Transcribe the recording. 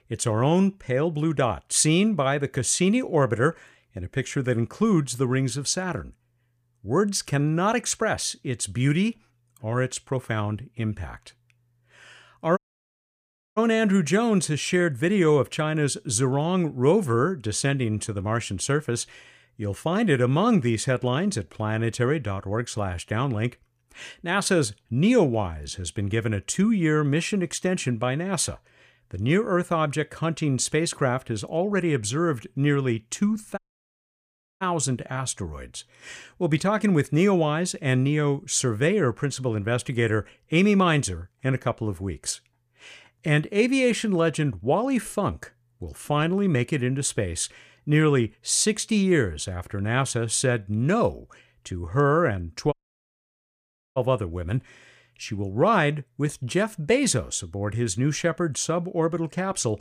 our own pale blue dot, seen by the Cassini orbiter in a picture that includes the rings of Saturn. Words cannot express its beauty or its profound impact. Our own Andrew Jones has shared video of China's Zhurong rover descending to the Martian surface. You'll find it among these headlines at planetary.org/downlink. NASA's NEOWISE has been given a two year mission extension by NASA. The Near Earth Object Hunting spacecraft has already observed nearly 2,000 asteroids. We'll be talking with NEOWISE and NEO Surveyor Principal Investigator Amy Meinzer in a couple of weeks. And aviation legend Wally Funk will finally make it into space nearly 60 years after NASA said no to her and 12 other women. She will ride with Jeff Bezos aboard his New Shepard suborbital capsule